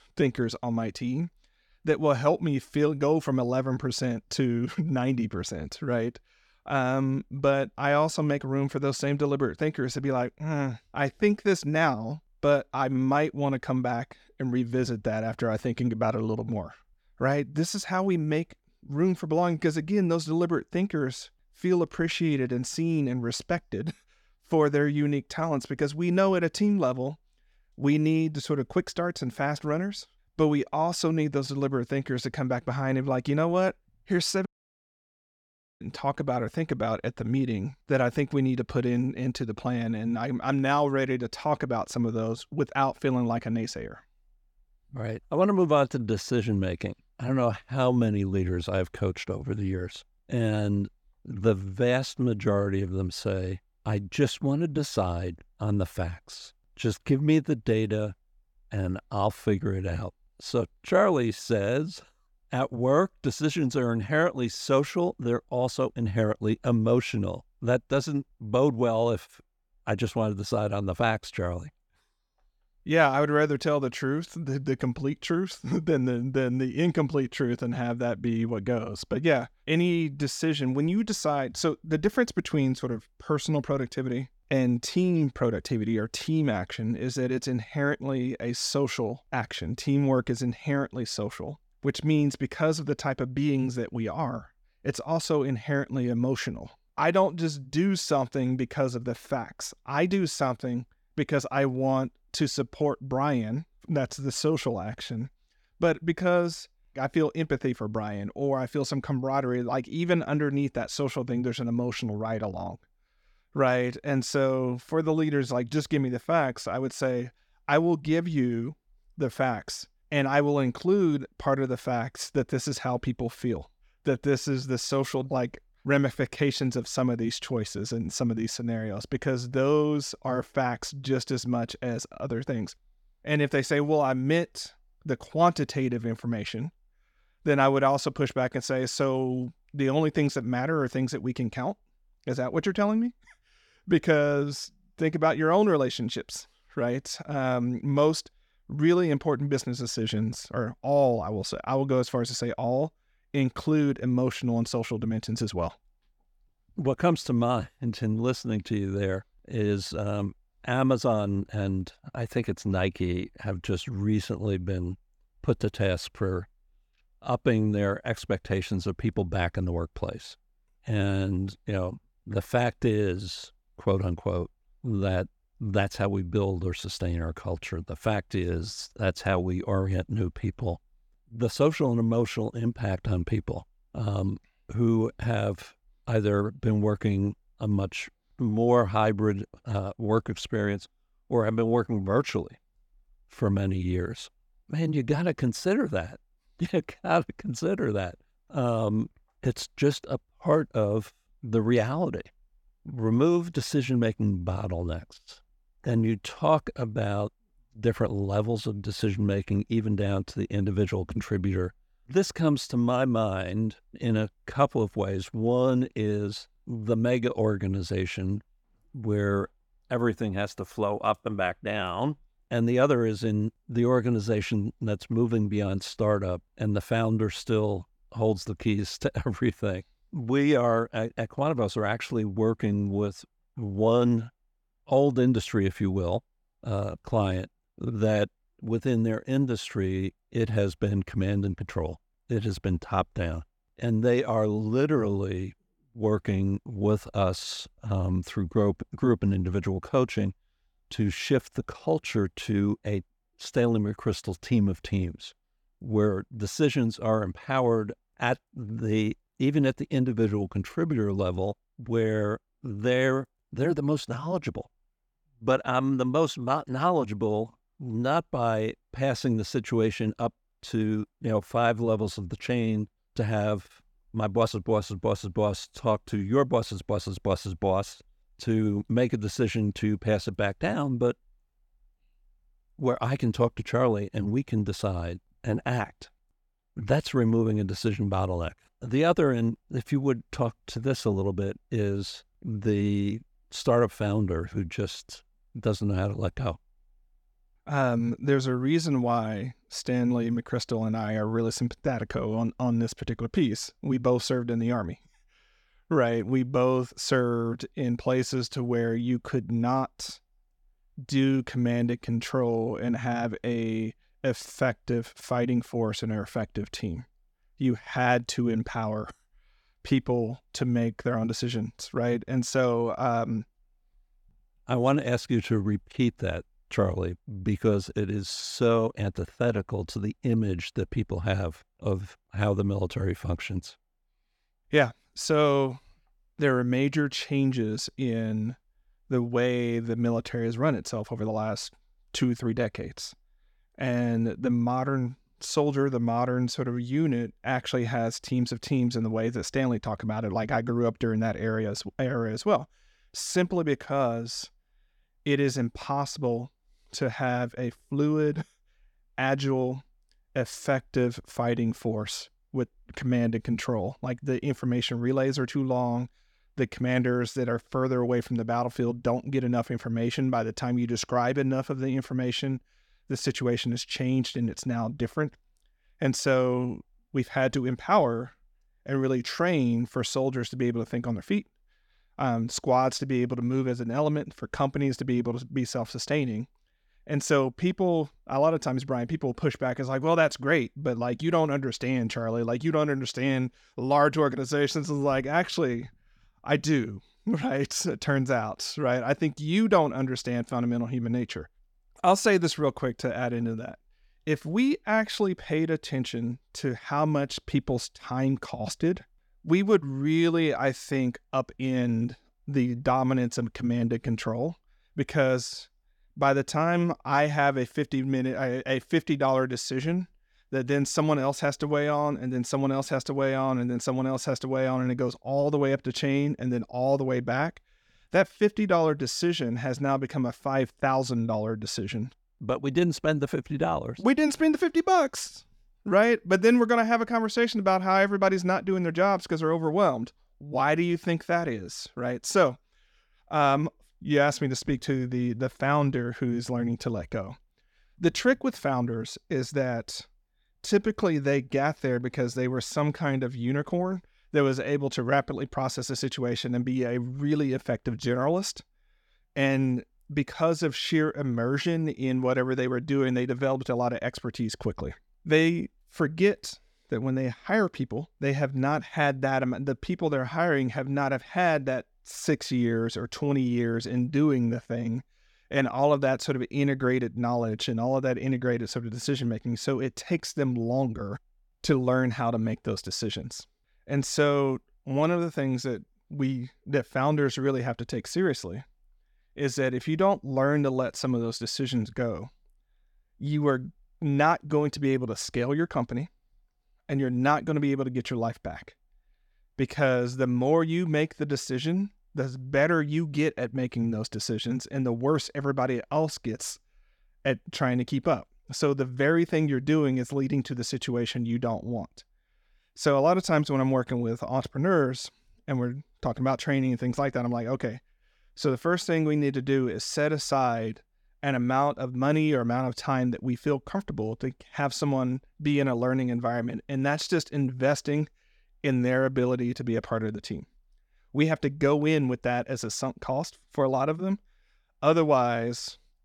thinkers on my team that will help me feel go from eleven percent to ninety percent, right? um but i also make room for those same deliberate thinkers to be like mm, i think this now but i might want to come back and revisit that after i thinking about it a little more right this is how we make room for belonging because again those deliberate thinkers feel appreciated and seen and respected for their unique talents because we know at a team level we need the sort of quick starts and fast runners but we also need those deliberate thinkers to come back behind and be like you know what Here's 17 didn't talk about or think about at the meeting that I think we need to put in into the plan, and I'm, I'm now ready to talk about some of those without feeling like a naysayer. Right. I want to move on to decision making. I don't know how many leaders I've coached over the years, and the vast majority of them say, "I just want to decide on the facts. Just give me the data, and I'll figure it out." So Charlie says. At work decisions are inherently social they're also inherently emotional that doesn't bode well if i just wanted to decide on the facts charlie yeah i would rather tell the truth the, the complete truth than the, than the incomplete truth and have that be what goes but yeah any decision when you decide so the difference between sort of personal productivity and team productivity or team action is that it's inherently a social action teamwork is inherently social which means, because of the type of beings that we are, it's also inherently emotional. I don't just do something because of the facts. I do something because I want to support Brian. That's the social action, but because I feel empathy for Brian or I feel some camaraderie. Like, even underneath that social thing, there's an emotional ride along, right? And so, for the leaders, like, just give me the facts. I would say, I will give you the facts. And I will include part of the facts that this is how people feel, that this is the social like ramifications of some of these choices and some of these scenarios, because those are facts just as much as other things. And if they say, "Well, I meant the quantitative information," then I would also push back and say, "So the only things that matter are things that we can count? Is that what you're telling me?" Because think about your own relationships, right? Um, most really important business decisions are all I will say I will go as far as to say all include emotional and social dimensions as well what comes to mind in listening to you there is um, Amazon and I think it's Nike have just recently been put to test for upping their expectations of people back in the workplace and you know the fact is quote unquote that that's how we build or sustain our culture. The fact is, that's how we orient new people. The social and emotional impact on people um, who have either been working a much more hybrid uh, work experience or have been working virtually for many years. Man, you got to consider that. You got to consider that. Um, it's just a part of the reality. Remove decision making bottlenecks. And you talk about different levels of decision making, even down to the individual contributor. This comes to my mind in a couple of ways. One is the mega organization where everything has to flow up and back down. And the other is in the organization that's moving beyond startup and the founder still holds the keys to everything. We are at, at Quantibus are actually working with one. Old industry, if you will, uh, client that within their industry it has been command and control, it has been top down, and they are literally working with us um, through group, group and individual coaching to shift the culture to a stalwart crystal team of teams where decisions are empowered at the even at the individual contributor level where they're they're the most knowledgeable but I'm the most knowledgeable not by passing the situation up to, you know, five levels of the chain to have my boss's boss's boss's boss talk to your boss's boss's boss's boss to make a decision to pass it back down but where I can talk to Charlie and we can decide and act that's removing a decision bottleneck the other and if you would talk to this a little bit is the startup founder who just doesn't know how to let go um there's a reason why stanley McChrystal and i are really sympathetic on on this particular piece we both served in the army right we both served in places to where you could not do command and control and have a effective fighting force and an effective team you had to empower people to make their own decisions right and so um I want to ask you to repeat that, Charlie, because it is so antithetical to the image that people have of how the military functions. Yeah. So there are major changes in the way the military has run itself over the last two, three decades. And the modern soldier, the modern sort of unit, actually has teams of teams in the way that Stanley talked about it. Like I grew up during that area as well, simply because. It is impossible to have a fluid, agile, effective fighting force with command and control. Like the information relays are too long. The commanders that are further away from the battlefield don't get enough information. By the time you describe enough of the information, the situation has changed and it's now different. And so we've had to empower and really train for soldiers to be able to think on their feet. Um, squads to be able to move as an element, for companies to be able to be self-sustaining. And so people, a lot of times Brian, people push back as like, well, that's great, but like you don't understand, Charlie. like you don't understand large organizations' it's like, actually, I do, right? It turns out, right? I think you don't understand fundamental human nature. I'll say this real quick to add into that. If we actually paid attention to how much people's time costed, we would really, I think, upend the dominance of command and control because by the time I have a $50, minute, a $50 decision that then someone, then someone else has to weigh on, and then someone else has to weigh on, and then someone else has to weigh on, and it goes all the way up the chain and then all the way back. That $50 decision has now become a $5,000 decision. But we didn't spend the $50. We didn't spend the 50 bucks right but then we're going to have a conversation about how everybody's not doing their jobs because they're overwhelmed why do you think that is right so um, you asked me to speak to the the founder who's learning to let go the trick with founders is that typically they got there because they were some kind of unicorn that was able to rapidly process a situation and be a really effective generalist and because of sheer immersion in whatever they were doing they developed a lot of expertise quickly they forget that when they hire people they have not had that amount the people they're hiring have not have had that six years or 20 years in doing the thing and all of that sort of integrated knowledge and all of that integrated sort of decision making so it takes them longer to learn how to make those decisions and so one of the things that we that founders really have to take seriously is that if you don't learn to let some of those decisions go you are not going to be able to scale your company and you're not going to be able to get your life back because the more you make the decision, the better you get at making those decisions and the worse everybody else gets at trying to keep up. So the very thing you're doing is leading to the situation you don't want. So a lot of times when I'm working with entrepreneurs and we're talking about training and things like that, I'm like, okay, so the first thing we need to do is set aside an amount of money or amount of time that we feel comfortable to have someone be in a learning environment. And that's just investing in their ability to be a part of the team. We have to go in with that as a sunk cost for a lot of them. Otherwise,